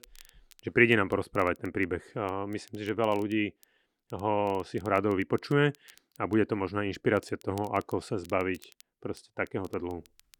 že príde nám porozprávať ten príbeh. Myslím si, že veľa ľudí ho si ho radov vypočuje a bude to možná inšpirácia toho, ako sa zbaviť proste takéhoto dlhu.